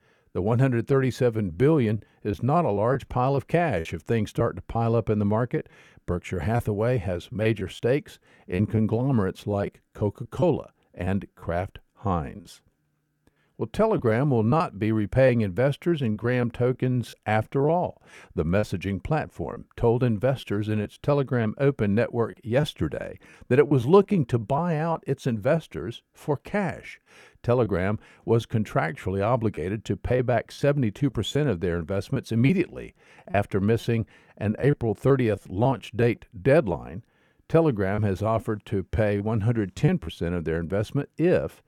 the 137 billion is not a large pile of cash if things start to pile up in the market. Berkshire Hathaway has major stakes in conglomerates like Coca-Cola and Kraft Heinz. Well Telegram will not be repaying investors in gram tokens after all. The messaging platform told investors in its Telegram Open Network yesterday that it was looking to buy out its investors for cash. Telegram was contractually obligated to pay back 72% of their investments immediately after missing an April 30th launch date deadline. Telegram has offered to pay 110% of their investment if